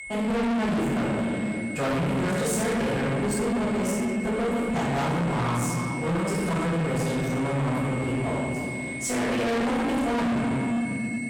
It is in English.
and hear how you've coped. Joining me first is Sarah Bader, whose new book is The Book of Pet Love and Loss Words of Comfort and Wisdom from Remarkable People. Sarah Bader, welcome to Forum.